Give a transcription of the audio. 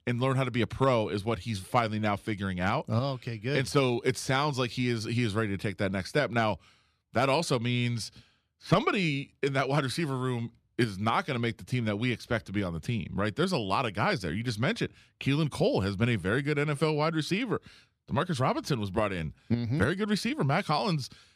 and learn how to be a pro is what he's finally now figuring out. Oh okay good. And so it sounds like he is he is ready to take that next step. Now that also means somebody in that wide receiver room is not going to make the team that we expect to be on the team, right? There's a lot of guys there. You just mentioned Keelan Cole has been a very good NFL wide receiver. Demarcus Robinson was brought in. Mm-hmm. Very good receiver. Matt Collins